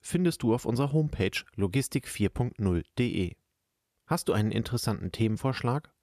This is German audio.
findest du auf unserer Homepage logistik4.0.de. Hast du einen interessanten Themenvorschlag